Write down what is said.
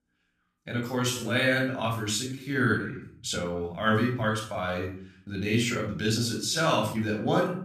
and of course, land offers security. So RV parks, by the nature of the business itself, give you that one